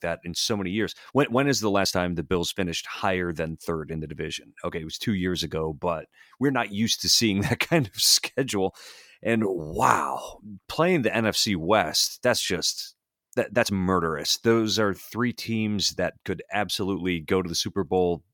that in so many years when, when is the last time the bills finished higher than third in the division okay it was 2 years ago but we're not used to seeing that kind of schedule and wow playing the NFC west that's just that that's murderous those are 3 teams that could absolutely go to the super bowl